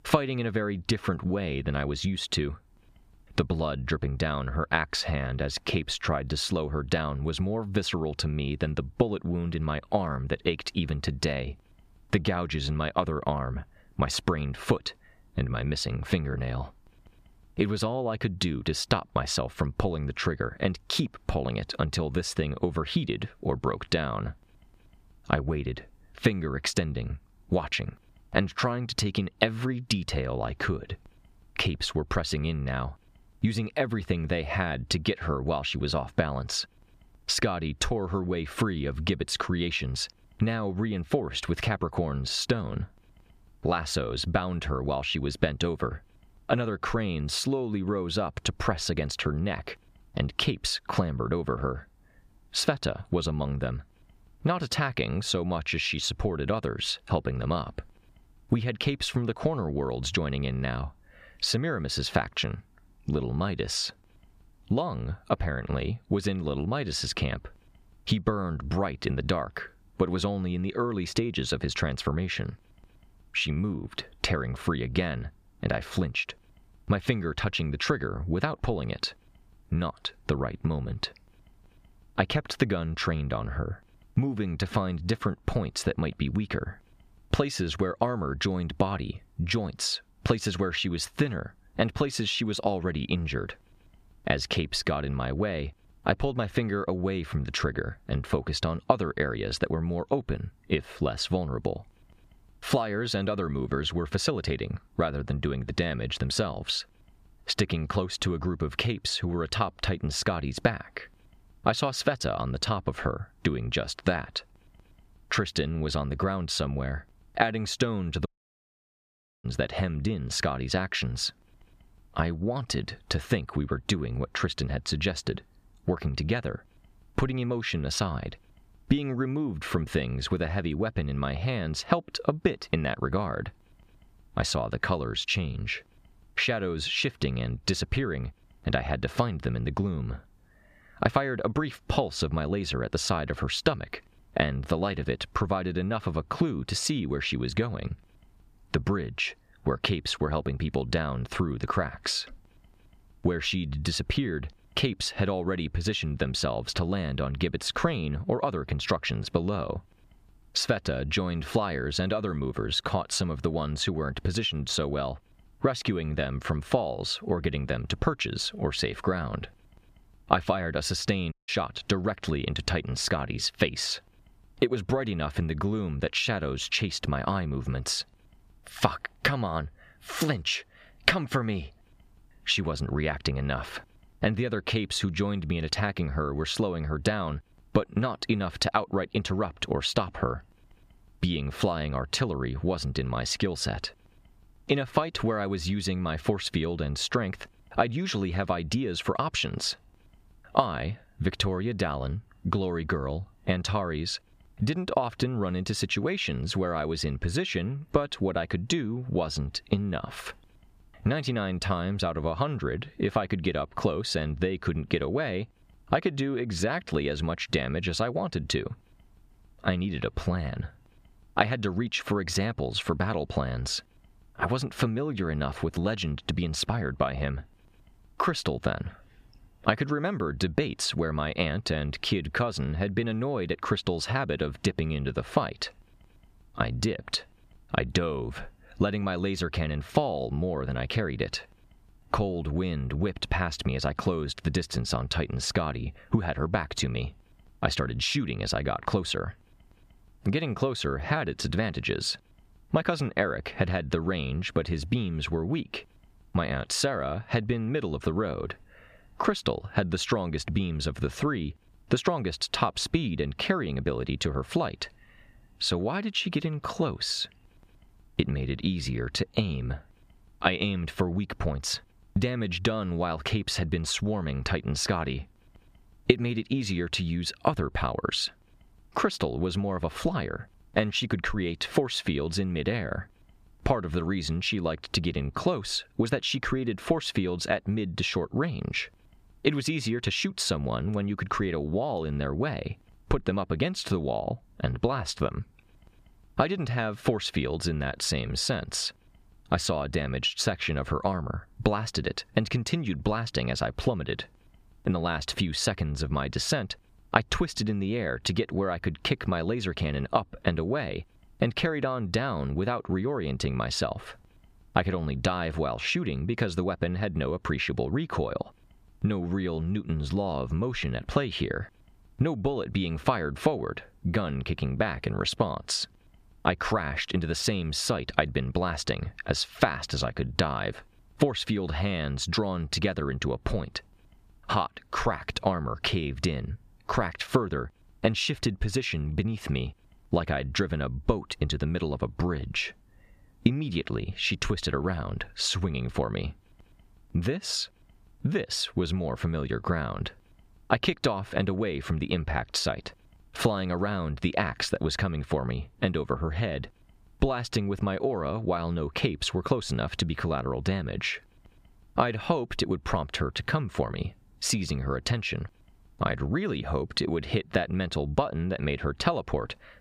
fighting in a very different way than I was used to. The blood dripping down her axe hand as Capes tried to slow her down was more visceral to me than the bullet wound in my arm that ached even today, the gouges in my other arm, my sprained foot, and my missing fingernail. It was all I could do to stop myself from pulling the trigger and keep pulling it until this thing overheated or broke down. I waited, finger extending, watching, and trying to take in every detail I could. Capes were pressing in now, using everything they had to get her while she was off balance. Scotty tore her way free of Gibbet's creations, now reinforced with Capricorn's stone. Lassos bound her while she was bent over. Another crane slowly rose up to press against her neck, and Capes clambered over her. Sveta was among them, not attacking so much as she supported others, helping them up. We had Capes from the Corner Worlds joining in now-Simiramis' faction, Little Midas. Lung, apparently, was in Little Midas' camp; he burned bright in the dark, but was only in the early stages of his transformation. She moved, tearing free again, and I flinched. My finger touching the trigger without pulling it. Not the right moment. I kept the gun trained on her, moving to find different points that might be weaker, places where armor joined body, joints, places where she was thinner, and places she was already injured. As capes got in my way, I pulled my finger away from the trigger and focused on other areas that were more open, if less vulnerable. Flyers and other movers were facilitating, rather than doing the damage themselves. Sticking close to a group of capes who were atop Titan Scotty's back, I saw Sveta on the top of her, doing just that. Tristan was on the ground somewhere, adding stone to the creations that hemmed in Scotty's actions. I wanted to think we were doing what Tristan had suggested, working together, putting emotion aside. Being removed from things with a heavy weapon in my hands helped a bit in that regard. I saw the colors change, shadows shifting and disappearing, and I had to find them in the gloom. I fired a brief pulse of my laser at the side of her stomach, and the light of it provided enough of a clue to see where she was going-the bridge, where Capes were helping people down through the cracks. Where she'd disappeared Capes had already positioned themselves to land on Gibbet's crane or other constructions below. Sveta joined flyers and other movers caught some of the ones who weren't positioned so well, rescuing them from falls or getting them to perches or safe ground. I fired a sustained shot directly into Titan Scotty's face. It was bright enough in the gloom that shadows chased my eye movements. Fuck, come on! Flinch! Come for me! She wasn't reacting enough. And the other capes who joined me in attacking her were slowing her down, but not enough to outright interrupt or stop her. Being flying artillery wasn't in my skill set. In a fight where I was using my force field and strength, I'd usually have ideas for options. I, Victoria Dallin, Glory Girl, Antares, didn't often run into situations where I was in position, but what I could do wasn't enough. Ninety nine times out of a hundred, if I could get up close and they couldn't get away, I could do exactly as much damage as I wanted to. I needed a plan. I had to reach for examples for battle plans. I wasn't familiar enough with legend to be inspired by him. Crystal, then. I could remember debates where my aunt and kid cousin had been annoyed at Crystal's habit of dipping into the fight. I dipped. I dove. Letting my laser cannon fall more than I carried it. Cold wind whipped past me as I closed the distance on Titan Scotty, who had her back to me. I started shooting as I got closer. Getting closer had its advantages. My cousin Eric had had the range, but his beams were weak. My Aunt Sarah had been middle of the road. Crystal had the strongest beams of the three, the strongest top speed and carrying ability to her flight. So why did she get in close? It made it easier to aim. I aimed for weak points. Damage done while Capes had been swarming Titan Scotty. It made it easier to use other powers. Crystal was more of a flyer, and she could create force fields in midair. Part of the reason she liked to get in close was that she created force fields at mid to short range. It was easier to shoot someone when you could create a wall in their way, put them up against the wall, and blast them. I didn't have force fields in that same sense. I saw a damaged section of her armor, blasted it, and continued blasting as I plummeted. In the last few seconds of my descent, I twisted in the air to get where I could kick my laser cannon up and away, and carried on down without reorienting myself. I could only dive while shooting because the weapon had no appreciable recoil, no real Newton's law of motion at play here, no bullet being fired forward, gun kicking back in response i crashed into the same site i'd been blasting as fast as i could dive force field hands drawn together into a point hot cracked armor caved in cracked further and shifted position beneath me like i'd driven a boat into the middle of a bridge immediately she twisted around swinging for me this this was more familiar ground i kicked off and away from the impact site Flying around the axe that was coming for me and over her head, blasting with my aura while no capes were close enough to be collateral damage. I'd hoped it would prompt her to come for me, seizing her attention. I'd really hoped it would hit that mental button that made her teleport